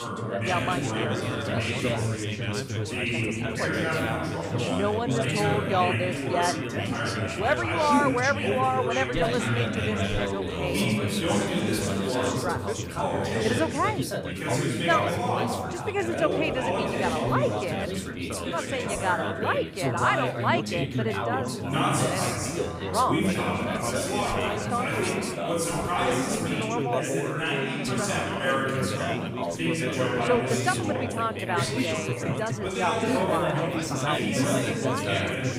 y'all might be a little stressed that's okay too if no one has told y'all this yet whoever you are wherever you are whenever you're listening to this it is okay to be stressed it is okay now just because it's okay doesn't mean you gotta like it. I'm not saying you gotta like it. I don't like it, but it doesn't mean that anything has gone wrong. When you are stressed, it doesn't mean something has gone wrong. It means you're normal because stress happens in life. So, the stuff I'm gonna be talking about today doesn't just apply to the holidays, it applies to